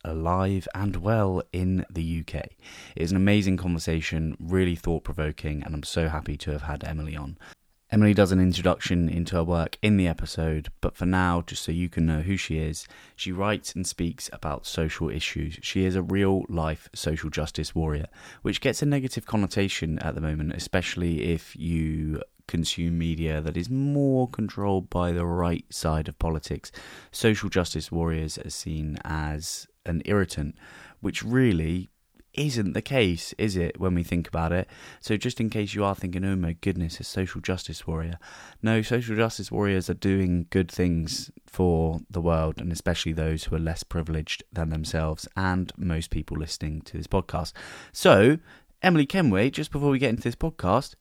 alive and well in the UK. It's an amazing conversation, really thought-provoking, and I'm so happy to have had Emily on. Emily does an introduction into her work in the episode, but for now, just so you can know who she is, she writes and speaks about social issues. She is a real life social justice warrior, which gets a negative connotation at the moment, especially if you consume media that is more controlled by the right side of politics. Social justice warriors are seen as an irritant, which really. Isn't the case, is it, when we think about it? So, just in case you are thinking, oh my goodness, a social justice warrior. No, social justice warriors are doing good things for the world and especially those who are less privileged than themselves and most people listening to this podcast. So, Emily Kenway, just before we get into this podcast,